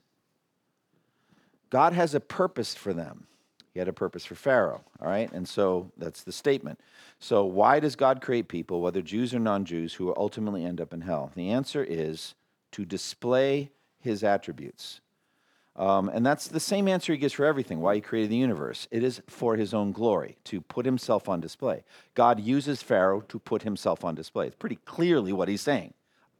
God has a purpose for them. He had a purpose for Pharaoh. All right. And so that's the statement. So why does God create people, whether Jews or non-Jews, who will ultimately end up in hell? The answer is to display his attributes. Um, and that's the same answer he gives for everything, why he created the universe. It is for his own glory, to put himself on display. God uses Pharaoh to put himself on display. It's pretty clearly what he's saying.